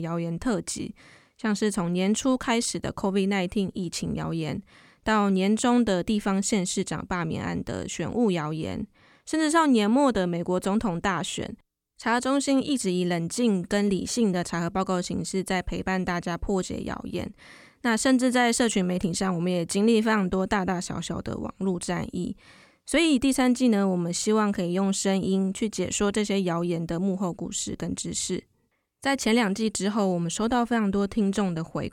谣言特辑，像是从年初开始的 COVID-19 疫情谣言，到年终的地方县市长罢免案的选务谣言，甚至到年末的美国总统大选。查核中心一直以冷静跟理性的查核报告形式，在陪伴大家破解谣言。那甚至在社群媒体上，我们也经历非常多大大小小的网络战役。所以第三季呢，我们希望可以用声音去解说这些谣言的幕后故事跟知识。在前两季之后，我们收到非常多听众的回